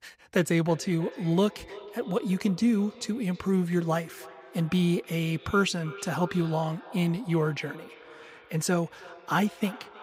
that's able to look at what you can do to improve your life and be a person to help you along in your journey. And so I think